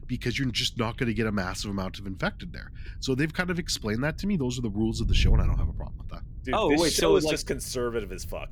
because you're just not going to get a massive amount of infected there. So they've kind of explained that to me. Those are the rules of the show, and I don't have a problem with that. Dude, oh, this wait, show so, is like, just conservative as fuck